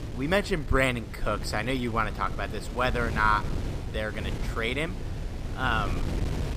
We mentioned Brandon cooks. So I know you want to talk about this, whether or not they're going to trade him. Um,